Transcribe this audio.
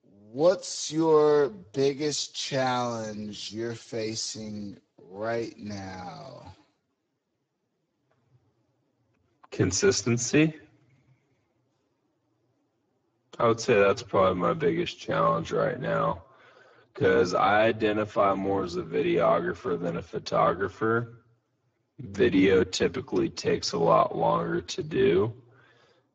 What's your biggest challenge you're facing right now? Consistency? I would say that's probably my biggest challenge right now because I identify more as a videographer than a photographer. Video typically takes a lot longer to do.